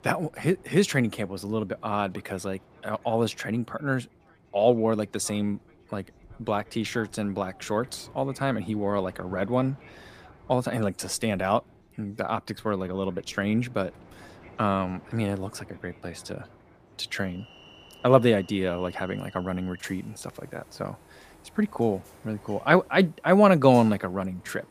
that his, his training camp was a little bit odd because, like, all his training partners all wore like the same like black t shirts and black shorts all the time, and he wore like a red one all the time, and, like to stand out. The optics were like a little bit strange, but um, I mean, it looks like a great place to to train. I love the idea, like having like a running retreat and stuff like that. So it's pretty cool, really cool. I I I want to go on like a running trip,